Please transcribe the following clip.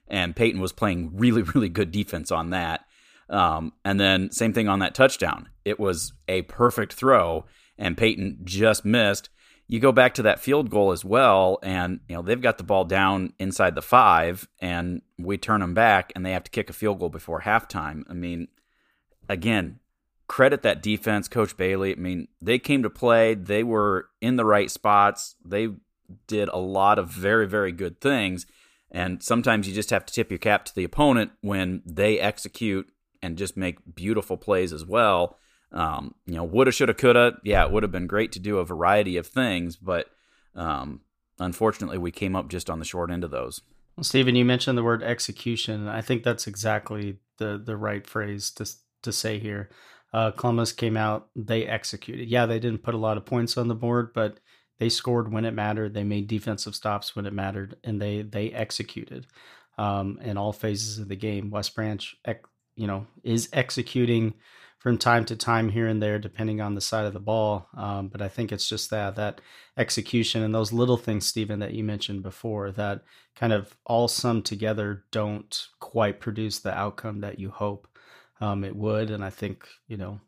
And Peyton was playing really, really good defense on that. Um, and then, same thing on that touchdown, it was a perfect throw. And Peyton just missed. You go back to that field goal as well and you know they've got the ball down inside the 5 and we turn them back and they have to kick a field goal before halftime. I mean again, credit that defense, coach Bailey. I mean they came to play, they were in the right spots, they did a lot of very very good things and sometimes you just have to tip your cap to the opponent when they execute and just make beautiful plays as well. Um, you know, woulda, shoulda, coulda, yeah, it would have been great to do a variety of things, but, um, unfortunately we came up just on the short end of those. Well, Steven, you mentioned the word execution. I think that's exactly the, the right phrase to to say here. Uh, Columbus came out, they executed. Yeah. They didn't put a lot of points on the board, but they scored when it mattered. They made defensive stops when it mattered and they, they executed, um, in all phases of the game, West branch, you know, is executing, from time to time, here and there, depending on the side of the ball, um, but I think it's just that that execution and those little things, Stephen, that you mentioned before, that kind of all sum together don't quite produce the outcome that you hope um, it would. And I think you know